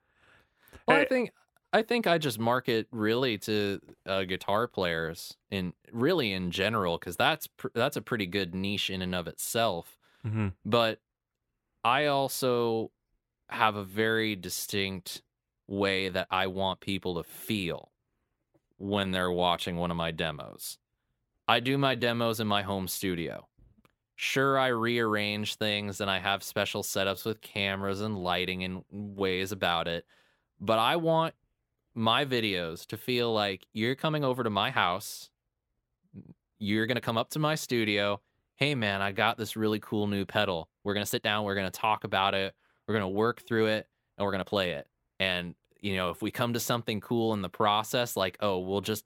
hey, I think I think I just market really to uh, guitar players in really in general because that's pr- that's a pretty good niche in and of itself. Mm-hmm. But I also have a very distinct way that I want people to feel when they're watching one of my demos i do my demos in my home studio sure i rearrange things and i have special setups with cameras and lighting and ways about it but i want my videos to feel like you're coming over to my house you're going to come up to my studio hey man i got this really cool new pedal we're going to sit down we're going to talk about it we're going to work through it and we're going to play it and you know if we come to something cool in the process like oh we'll